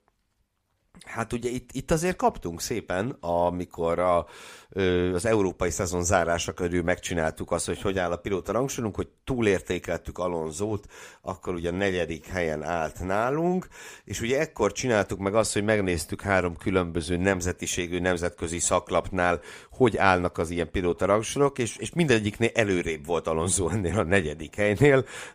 Hát ugye itt, itt, azért kaptunk szépen, amikor a, az európai szezon zárása körül megcsináltuk azt, hogy hogy áll a pilóta rangsorunk, hogy túlértékeltük Alonzót, akkor ugye a negyedik helyen állt nálunk, és ugye ekkor csináltuk meg azt, hogy megnéztük három különböző nemzetiségű, nemzetközi szaklapnál, hogy állnak az ilyen pilóta rangsorok, és, és mindegyiknél előrébb volt Alonso ennél a negyedik helynél,